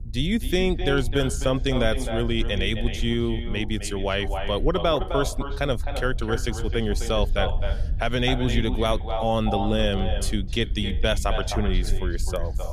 Do you think there's been something that's really enabled you? Maybe it's your wife, but what about person kind of characteristics within yourself that have enabled you to go out on the limb to get the best opportunities for yourself?